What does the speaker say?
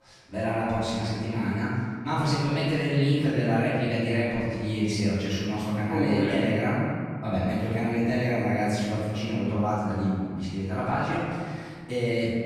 verrà la prossima settimana. Manfred, se puoi mettere il link della replica di report di ieri sera, cioè sul nostro canale pure. Telegram. Vabbè, metto il canale Telegram, ragazzi, sulla fucina lo trovate, da lì vi scrivete la pagina. E,